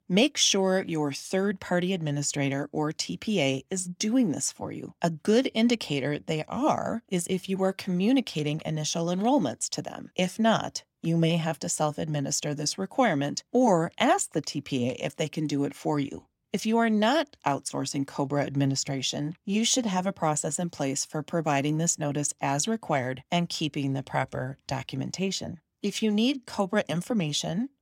make sure your third party administrator or TPA is doing this for you. A good indicator they are is if you are communicating initial enrollments to them. If not, you may have to self administer this requirement or ask the TPA if they can do it for you. If you are not outsourcing COBRA administration, you should have a process in place for providing this notice as required and keeping the proper documentation. If you need COBRA information